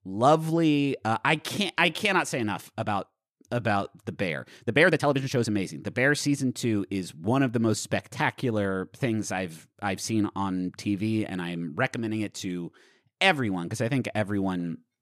lovely. Uh, I can't. I cannot say enough about about the bear. The bear. The television show is amazing. The bear season two is one of the most spectacular things i've I've seen on TV, and I'm recommending it to everyone because I think everyone.